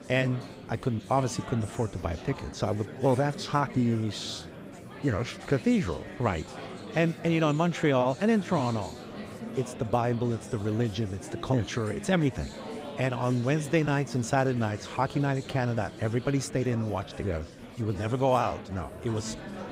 And I couldn't, obviously couldn't afford to buy a ticket. So I would, well, well that's, that's hockey's, you know, cathedral. Right. And, and you know, in Montreal and in Toronto, it's the Bible, it's the religion, it's the culture, yeah. it's everything. And on Wednesday nights and Saturday nights, Hockey Night in Canada, everybody stayed in and watched it. Yes. You would never go out. No. It was,